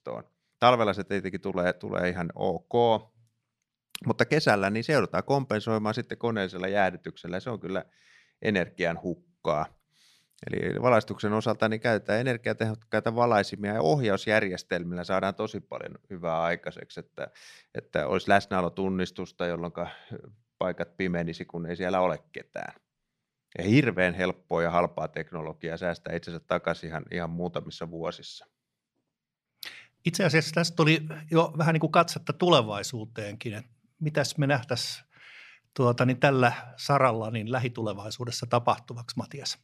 Talvella se tietenkin tulee, tulee ihan ok, mutta kesällä niin se joudutaan kompensoimaan sitten koneisella jäädytyksellä, ja se on kyllä energian hukkaa. Eli valaistuksen osalta niin käytetään energiatehokkaita valaisimia ja ohjausjärjestelmillä saadaan tosi paljon hyvää aikaiseksi, että, että olisi läsnäolotunnistusta, jolloin paikat pimenisi, kun ei siellä ole ketään. Ja hirveän helppoa ja halpaa teknologiaa säästää itse asiassa takaisin ihan, ihan muutamissa vuosissa. Itse asiassa tässä tuli jo vähän niin kuin katsetta tulevaisuuteenkin. Mitäs me nähtäisiin tuota, tällä saralla niin lähitulevaisuudessa tapahtuvaksi, Matias?